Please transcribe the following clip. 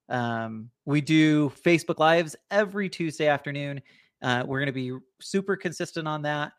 we do Facebook Lives every Tuesday afternoon. Uh, we're going to be super consistent on that,